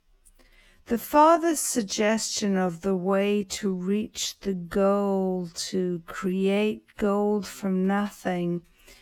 The father's suggestion of the way to reach the goal to create gold from nothing,